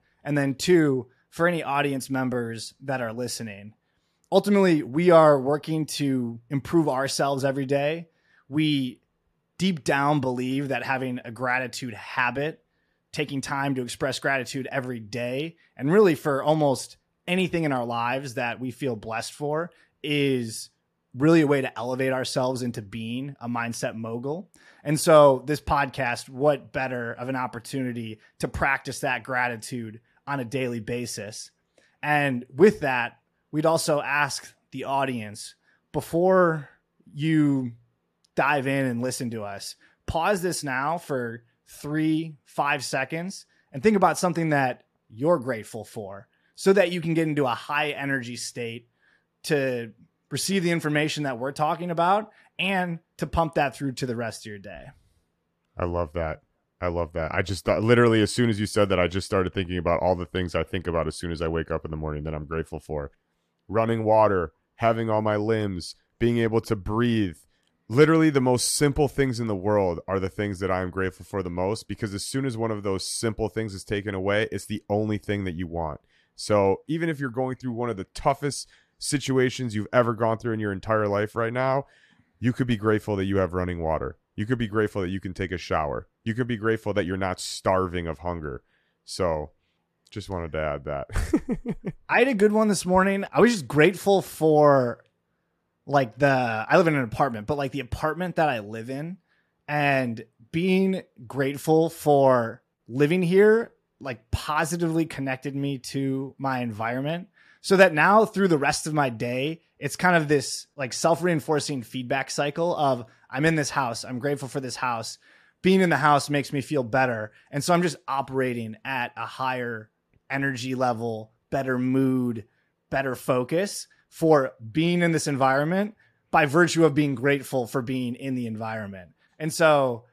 and then two, for any audience members that are listening, ultimately, we are working to improve ourselves every day. We deep down believe that having a gratitude habit, taking time to express gratitude every day, and really for almost anything in our lives that we feel blessed for, is really a way to elevate ourselves into being a mindset mogul. And so, this podcast, what better of an opportunity to practice that gratitude? On a daily basis. And with that, we'd also ask the audience before you dive in and listen to us, pause this now for three, five seconds and think about something that you're grateful for so that you can get into a high energy state to receive the information that we're talking about and to pump that through to the rest of your day. I love that. I love that. I just thought, literally as soon as you said that I just started thinking about all the things I think about as soon as I wake up in the morning that I'm grateful for. Running water, having all my limbs, being able to breathe. Literally the most simple things in the world are the things that I am grateful for the most because as soon as one of those simple things is taken away, it's the only thing that you want. So even if you're going through one of the toughest situations you've ever gone through in your entire life right now, you could be grateful that you have running water. You could be grateful that you can take a shower. You could be grateful that you're not starving of hunger, so just wanted to add that I had a good one this morning. I was just grateful for like the I live in an apartment, but like the apartment that I live in, and being grateful for living here like positively connected me to my environment so that now, through the rest of my day, it's kind of this like self reinforcing feedback cycle of I'm in this house, I'm grateful for this house. Being in the house makes me feel better. And so I'm just operating at a higher energy level, better mood, better focus for being in this environment by virtue of being grateful for being in the environment. And so,